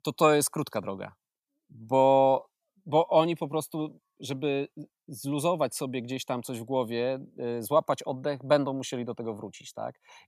to to jest krótka droga, bo, bo oni po prostu, żeby zluzować sobie gdzieś tam coś w głowie, yy, złapać oddech, będą musieli do tego wrócić, tak?